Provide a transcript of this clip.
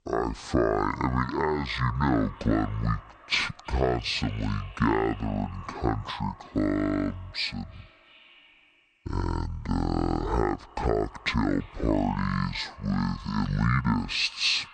I find. I mean, as you know, Glenn, we t- constantly gather in country clubs and, and uh, have cocktail parties with elitists